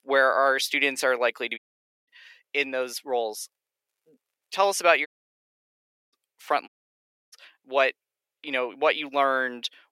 where our students are likely to be in those roles tell us about your frontline what you know what you learned